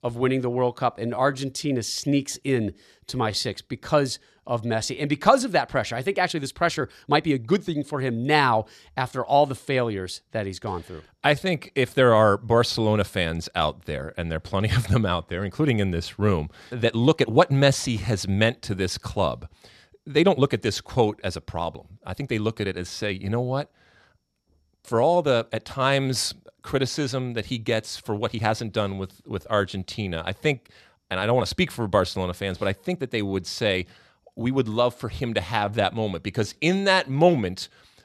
of winning the World Cup and Argentina sneaks in to my 6 because of Messi and because of that pressure I think actually this pressure might be a good thing for him now after all the failures that he's gone through. I think if there are Barcelona fans out there and there're plenty of them out there including in this room that look at what Messi has meant to this club, they don't look at this quote as a problem. I think they look at it as say, you know what, for all the, at times, criticism that he gets for what he hasn't done with, with Argentina, I think, and I don't want to speak for Barcelona fans, but I think that they would say, we would love for him to have that moment, because in that moment,